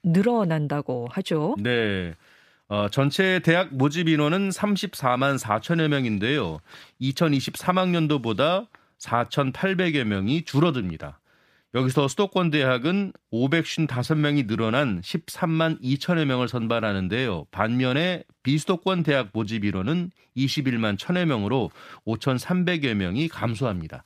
늘어난다고 하죠 네 어, 전체 대학 모집 인원은 (34만 4천여 명인데요) (2023학년도보다) (4800여 명이) 줄어듭니다. 여기서 수도권 대학은 555명이 늘어난 13만 2천여 명을 선발하는데요. 반면에 비수도권 대학 모집 인원은 21만 천여 명으로 5,300여 명이 감소합니다.